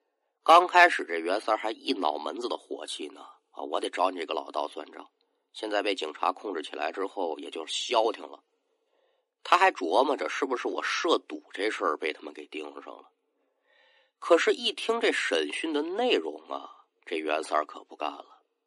刚开始这袁三还一脑门子的火气呢，啊，我得找你这个老道算账。现在被警察控制起来之后，也就消停了。他还琢磨着是不是我涉赌这事被他们给盯上了。可是，一听这审讯的内容啊，这袁三可不干